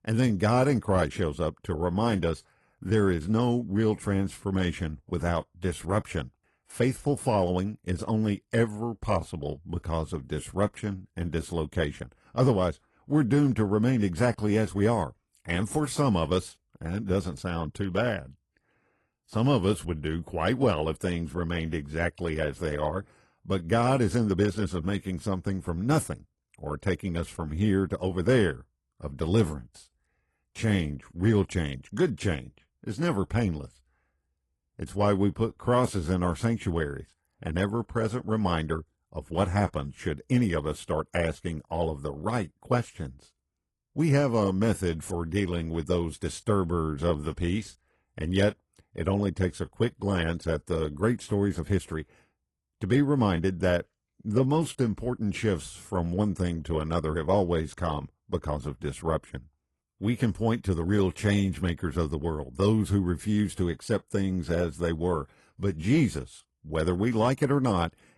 And then God in Christ shows up to remind us there is no real transformation without disruption. Faithful following is only ever possible because of disruption and dislocation. Otherwise, we're doomed to remain exactly as we are. And for some of us, and it doesn't sound too bad, some of us would do quite well if things remained exactly as they are. But God is in the business of making something from nothing or taking us from here to over there of deliverance. Change, real change, good change, is never painless. It's why we put crosses in our sanctuaries, an ever-present reminder of what happens should any of us start asking all of the right questions we have a method for dealing with those disturbers of the peace and yet it only takes a quick glance at the great stories of history to be reminded that the most important shifts from one thing to another have always come because of disruption. we can point to the real change makers of the world those who refuse to accept things as they were but jesus whether we like it or not